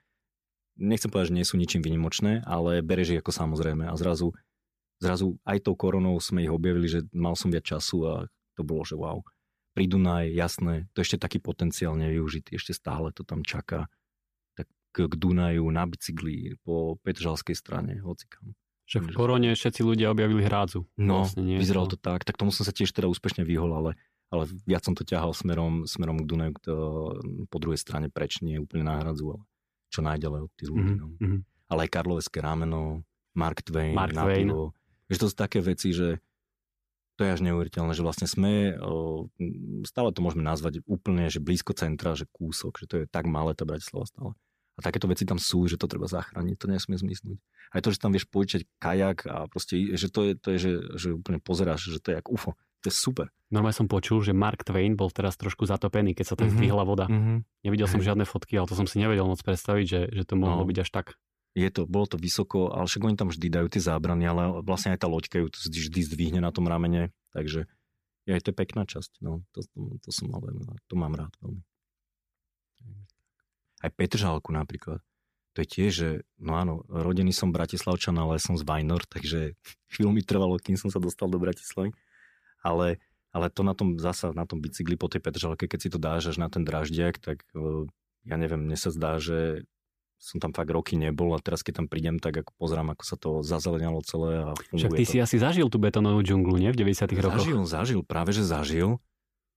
nechcem povedať, že nie sú ničím výnimočné, ale bereš ich ako samozrejme a zrazu, zrazu aj tou koronou sme ich objavili, že mal som viac času a to bolo, že wow, pri Dunaj, jasné, to je ešte taký potenciál nevyužitý, ešte stále to tam čaká k Dunaju na bicykli po petržalskej strane, hoci kam. V Korone všetci ľudia objavili hrádzu. No, vlastne vyzeralo to tak, tak tomu som sa tiež teda úspešne vyhol, ale, ale ja som to ťahal smerom, smerom k Dunaju k to, po druhej strane preč, nie úplne na hrádzu, ale čo najďalej od tých ľudí. No. Mm-hmm. Ale aj Karloveské rámeno, Mark Twain. Mark Twain. To, že to sú také veci, že to je až neuveriteľné, že vlastne sme stále to môžeme nazvať úplne, že blízko centra, že kúsok, že to je tak malé tá Bratislava stále takéto veci tam sú, že to treba zachrániť, to nesmie zmiznúť. Aj to, že tam vieš pojičať kajak a proste, že to je, to je že, že, úplne pozeráš, že to je jak UFO. To je super. Normálne som počul, že Mark Twain bol teraz trošku zatopený, keď sa tam zdvihla uh-huh. voda. Uh-huh. Nevidel som He. žiadne fotky, ale to som si nevedel moc predstaviť, že, že to mohlo uh-huh. byť až tak. Je to, bolo to vysoko, ale však oni tam vždy dajú tie zábrany, ale vlastne aj tá loďka ju vždy zdvihne na tom ramene, takže aj ja, to je pekná časť. No, to, to som mal to mám rád veľmi aj Petržalku napríklad. To je tiež, že no áno, rodený som Bratislavčan, ale som z Vajnor, takže chvíľu mi trvalo, kým som sa dostal do Bratislavy. Ale, ale, to na tom zasa, na tom bicykli po tej Petržalke, keď si to dáš až na ten draždiak, tak ja neviem, mne sa zdá, že som tam fakt roky nebol a teraz keď tam prídem, tak ako pozrám, ako sa to zazelenalo celé. A Však ty to. si asi zažil tú betonovú džunglu, nie? V 90 rokoch. Zažil, zažil, práve že zažil.